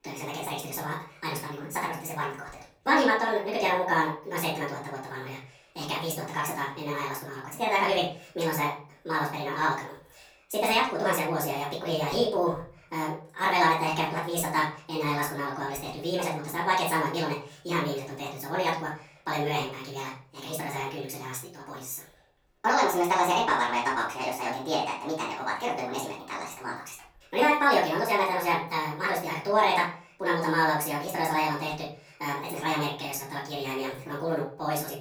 niin sen takia tässä rekisterissä on vain ainoastaan niin 100% varmat kohteet. Vanhimmat on nykytiedon mukaan noin 7000 vuotta vanhoja, ehkä 5200 ennen ajanlaskun alkua. Se tiedetään aika hyvin, milloin se maalausperinne on alkanut. Sitten se jatkuu tuhansia vuosia ja pikkuhiljaa hiipuu. Arvellaan, että ehkä 1500 ennen ajanlaskun alkua olisi tehty viimeiset, mutta sitä on vaikea sanoa, että milloin ne ihan viimeiset on tehty. Se on voinut jatkua paljon myöhempäänkin vielä ehkä historiallisen ajan kynnykselle asti tuolla pohjoisessa. On olemassa myös tällaisia epävarmoja tapauksia, joissa ei oikein tiedetä, että mitä ne ovat. Kerrotko jonkun esimerkin tällaisesta maalauksesta? No niitä on aika paljonkin. On tosiaan näitä tämmöisiä äh, mahdollisesti aika tuoreita punamulta maalauksia. Historiallisella ajalla on tehty äh, esimerkiksi rajamerkkejä, joissa saattaa olla kirjaimia. Et kun on kulunut pois